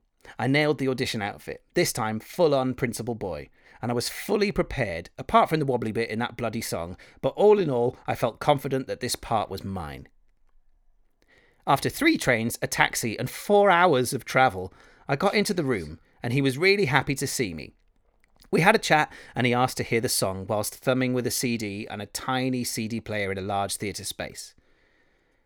I nailed the audition outfit, this time full on principal boy, and I was fully prepared, apart from the wobbly bit in that bloody song, but all in all, I felt confident that this part was mine. After three trains, a taxi, and four hours of travel, I got into the room, and he was really happy to see me. We had a chat and he asked to hear the song whilst thumbing with a CD and a tiny CD player in a large theatre space.